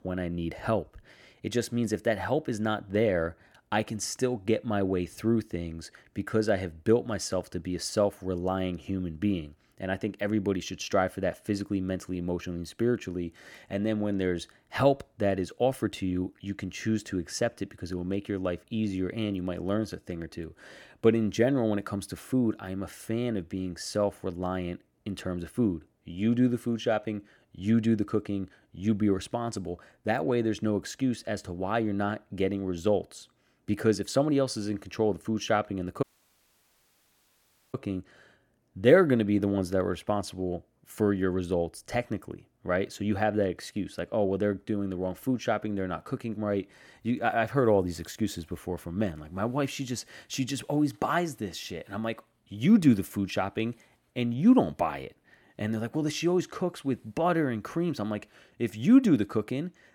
when I need help. It just means if that help is not there, I can still get my way through things because I have built myself to be a self-relying human being. And I think everybody should strive for that physically, mentally, emotionally, and spiritually. And then when there's help that is offered to you, you can choose to accept it because it will make your life easier and you might learn something or two. But in general, when it comes to food, I am a fan of being self reliant in terms of food. You do the food shopping, you do the cooking, you be responsible. That way, there's no excuse as to why you're not getting results. Because if somebody else is in control of the food shopping and the cooking, they're going to be the ones that are responsible for your results technically right so you have that excuse like oh well they're doing the wrong food shopping they're not cooking right you I, I've heard all these excuses before from men like my wife she just she just always buys this shit and I'm like you do the food shopping and you don't buy it and they're like well she always cooks with butter and creams I'm like if you do the cooking